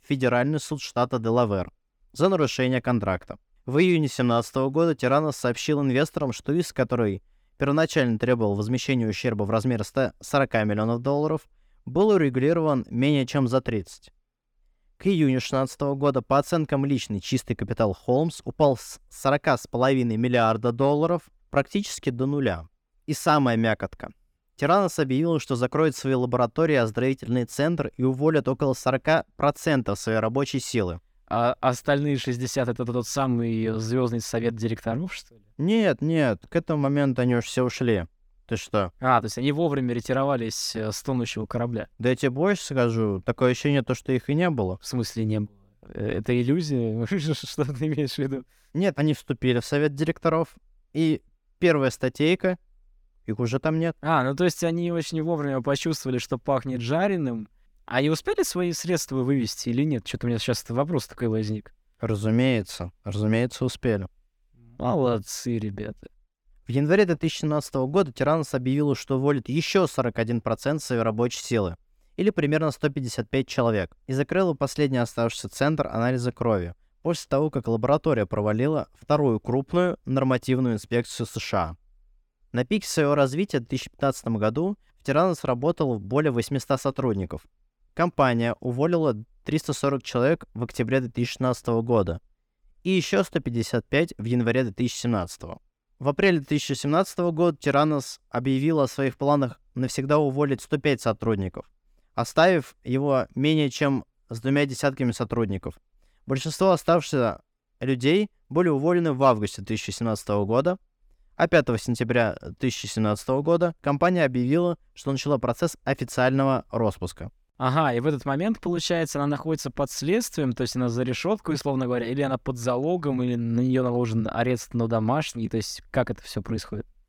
Федеральный суд штата Делавер за нарушение контракта. В июне 2017 года Тиранос сообщил инвесторам, что иск, который первоначально требовал возмещения ущерба в размере 140 миллионов долларов, был урегулирован менее чем за 30. К июню 2016 года по оценкам личный чистый капитал Холмс упал с 40,5 миллиарда долларов практически до нуля. И самая мякотка. Тиранос объявил, что закроет свои лаборатории оздоровительный центр и уволят около 40% своей рабочей силы. А остальные 60 это тот самый звездный совет директоров, что ли? Нет, нет, к этому моменту они уж все ушли. Ты что? А, то есть они вовремя ретировались с тонущего корабля. Да я тебе больше скажу, такое ощущение, то, что их и не было. В смысле, не было. Это иллюзия, что ты имеешь в виду? Нет, они вступили в совет директоров, и первая статейка, их уже там нет. А, ну то есть они очень вовремя почувствовали, что пахнет жареным, а и успели свои средства вывести или нет? Что-то у меня сейчас вопрос такой возник. Разумеется. Разумеется, успели. Молодцы, ребята. В январе 2017 года Тиранс объявил, что уволит еще 41% своей рабочей силы, или примерно 155 человек, и закрыл последний оставшийся центр анализа крови, после того, как лаборатория провалила вторую крупную нормативную инспекцию США. На пике своего развития в 2015 году в работал в более 800 сотрудников, Компания уволила 340 человек в октябре 2016 года и еще 155 в январе 2017. В апреле 2017 года Тиранос объявила о своих планах навсегда уволить 105 сотрудников, оставив его менее чем с двумя десятками сотрудников. Большинство оставшихся людей были уволены в августе 2017 года, а 5 сентября 2017 года компания объявила, что начала процесс официального распуска. Ага, и в этот момент, получается, она находится под следствием, то есть она за решетку, условно говоря, или она под залогом, или на нее наложен арест на домашний, то есть как это все происходит?